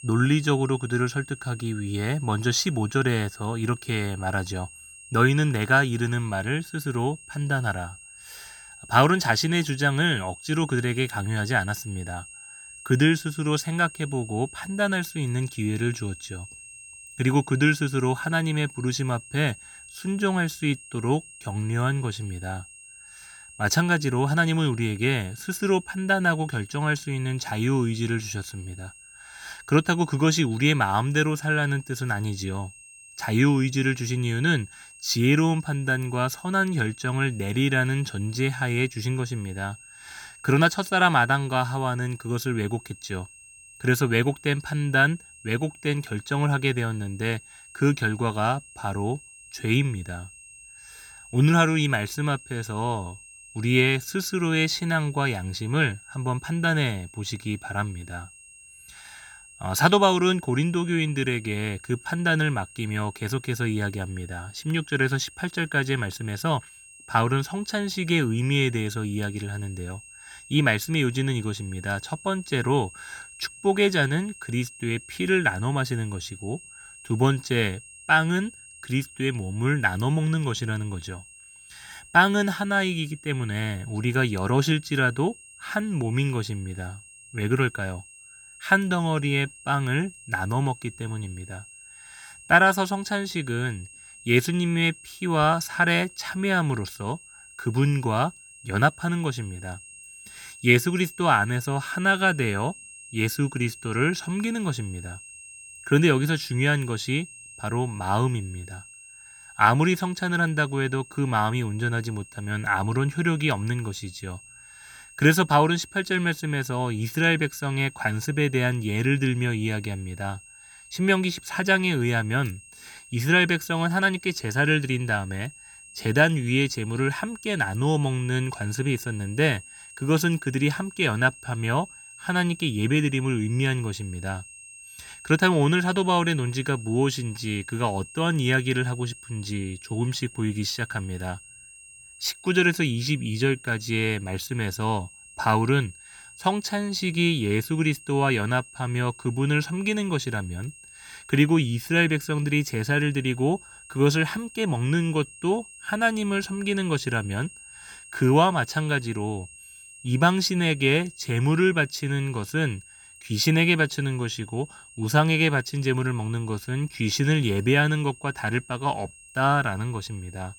논리적으로 그들을 설득하기 위해 먼저 15절에서 이렇게 말하죠. 너희는 내가 이르는 말을 스스로 판단하라. 바울은 자신의 주장을 억지로 그들에게 강요하지 않았습니다. 그들 스스로 생각해보고 판단할 수 있는 기회를 주었죠. 그리고 그들 스스로 하나님의 부르심 앞에 순종할 수 있도록 격려한 것입니다. 마찬가지로 하나님은 우리에게 스스로 판단하고 결정할 수 있는 자유의지를 주셨습니다. 그렇다고 그것이 우리의 마음대로 살라는 뜻은 아니지요. 자유 의지를 주신 이유는 지혜로운 판단과 선한 결정을 내리라는 전제하에 주신 것입니다. 그러나 첫사람 아담과 하와는 그것을 왜곡했죠. 그래서 왜곡된 판단, 왜곡된 결정을 하게 되었는데 그 결과가 바로 죄입니다. 오늘 하루 이 말씀 앞에서 우리의 스스로의 신앙과 양심을 한번 판단해 보시기 바랍니다. 어, 사도 바울은 고린도 교인들에게 그 판단을 맡기며 계속해서 이야기합니다. 16절에서 18절까지의 말씀에서 바울은 성찬식의 의미에 대해서 이야기를 하는데요. 이 말씀의 요지는 이것입니다. 첫 번째로, 축복의 자는 그리스도의 피를 나눠 마시는 것이고, 두 번째, 빵은 그리스도의 몸을 나눠 먹는 것이라는 거죠. 빵은 하나이기 때문에 우리가 여러 실지라도 한 몸인 것입니다. 왜 그럴까요? 한 덩어리의 빵을 나눠 먹기 때문입니다. 따라서 성찬식은 예수님의 피와 살에 참여함으로써 그분과 연합하는 것입니다. 예수 그리스도 안에서 하나가 되어 예수 그리스도를 섬기는 것입니다. 그런데 여기서 중요한 것이 바로 마음입니다. 아무리 성찬을 한다고 해도 그 마음이 운전하지 못하면 아무런 효력이 없는 것이지요. 그래서 바울은 18절 말씀에서 이스라엘 백성의 관습에 대한 예를 들며 이야기합니다. 신명기 14장에 의하면 이스라엘 백성은 하나님께 제사를 드린 다음에 재단 위에 재물을 함께 나누어 먹는 관습이 있었는데 그것은 그들이 함께 연합하며 하나님께 예배드림을 의미한 것입니다. 그렇다면 오늘 사도 바울의 논지가 무엇인지 그가 어떠한 이야기를 하고 싶은지 조금씩 보이기 시작합니다. 19절에서 22절까지의 말씀에서 바울은 성찬식이 예수 그리스도와 연합하며 그분을 섬기는 것이라면, 그리고 이스라엘 백성들이 제사를 드리고 그것을 함께 먹는 것도 하나님을 섬기는 것이라면, 그와 마찬가지로 이방신에게 재물을 바치는 것은 귀신에게 바치는 것이고 우상에게 바친 재물을 먹는 것은 귀신을 예배하는 것과 다를 바가 없다라는 것입니다.